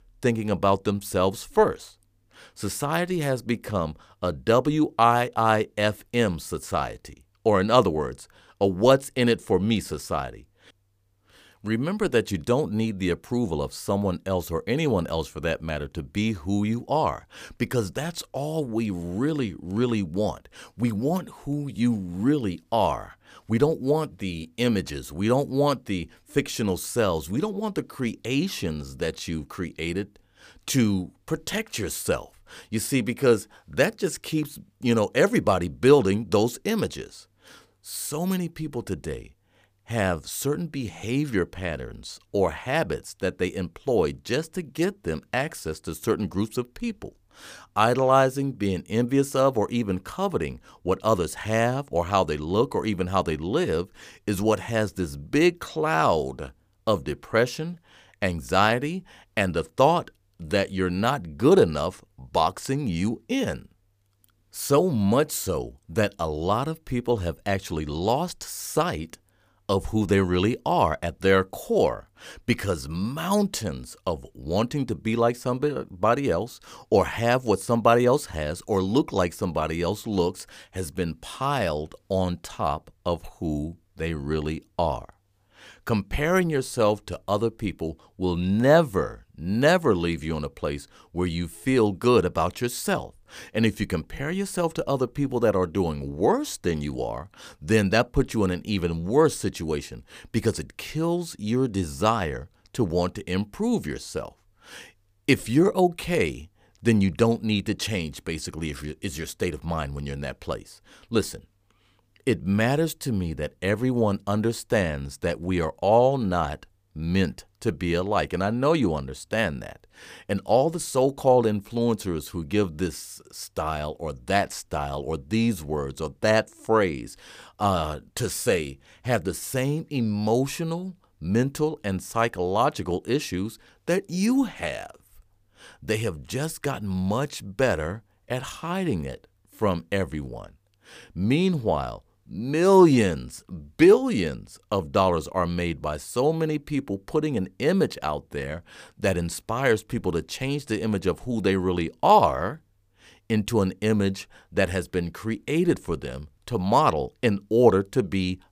thinking about themselves first. Society has become a WIIFM society, or in other words, a What's in it for me society. Remember that you don't need the approval of someone else, or anyone else for that matter, to be who you are, because that's all we really, really want. We want who you really are. We don't want the images. We don't want the fictional selves. We don't want the creations that you've created to protect yourself. You see because that just keeps, you know, everybody building those images. So many people today have certain behavior patterns or habits that they employ just to get them access to certain groups of people. Idolizing being envious of or even coveting what others have or how they look or even how they live is what has this big cloud of depression, anxiety, and the thought that you're not good enough, boxing you in. So much so that a lot of people have actually lost sight of who they really are at their core because mountains of wanting to be like somebody else or have what somebody else has or look like somebody else looks has been piled on top of who they really are. Comparing yourself to other people will never. Never leave you in a place where you feel good about yourself. And if you compare yourself to other people that are doing worse than you are, then that puts you in an even worse situation because it kills your desire to want to improve yourself. If you're okay, then you don't need to change, basically, is your state of mind when you're in that place. Listen, it matters to me that everyone understands that we are all not. Meant to be alike, and I know you understand that. And all the so called influencers who give this style or that style or these words or that phrase uh, to say have the same emotional, mental, and psychological issues that you have, they have just gotten much better at hiding it from everyone. Meanwhile. Millions, billions of dollars are made by so many people putting an image out there that inspires people to change the image of who they really are into an image that has been created for them to model in order to be